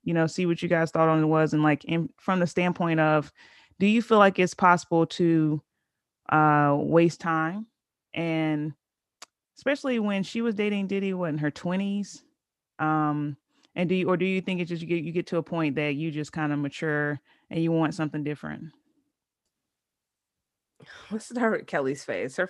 you know see what you guys thought on it was and like in, from the standpoint of do you feel like it's possible to uh, waste time and Especially when she was dating Diddy, when in her twenties, um, and do you, or do you think it's just you get you get to a point that you just kind of mature and you want something different? Let's Kelly's face. Her